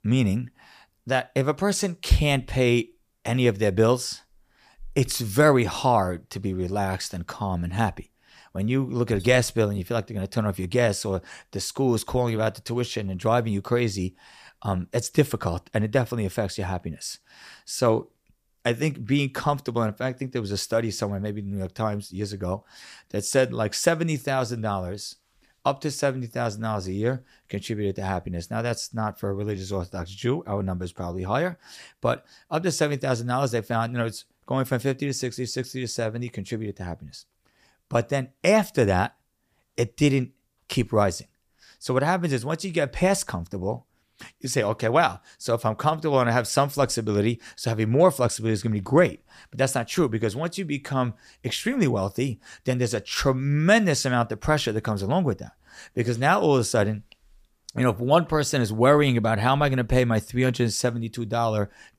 Meaning that if a person can't pay any of their bills, it's very hard to be relaxed and calm and happy. When you look at a gas bill and you feel like they're gonna turn off your gas or the school is calling you out to tuition and driving you crazy, um, it's difficult and it definitely affects your happiness. So I think being comfortable, and in fact, I think there was a study somewhere, maybe in the New York Times years ago, that said like $70,000 up to $70000 a year contributed to happiness now that's not for a religious orthodox jew our number is probably higher but up to $70000 they found you know it's going from 50 to 60 60 to 70 contributed to happiness but then after that it didn't keep rising so what happens is once you get past comfortable you say okay wow, so if i'm comfortable and i have some flexibility so having more flexibility is going to be great but that's not true because once you become extremely wealthy then there's a tremendous amount of pressure that comes along with that because now all of a sudden you know if one person is worrying about how am i going to pay my